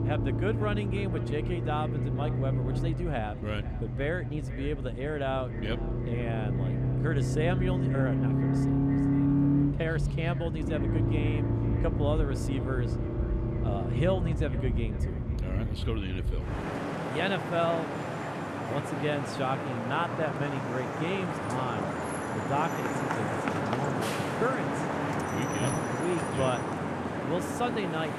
have the good running game with J.K. Dobbins and Mike Weber, which they do have. Right. But Barrett needs to be able to air it out. Yep. And like Curtis Samuel, or not Curtis Samuel, he's in the NFL, but Paris okay. Campbell needs to have a good game. A couple other receivers. Uh, Hill needs to have a good game, too. All right, let's go to the NFL. The NFL, once again, shocking. Not that many great games on the docket. It seems like this is a normal occurrence. Every week, yeah. Every week. Yep. But, well, Sunday night,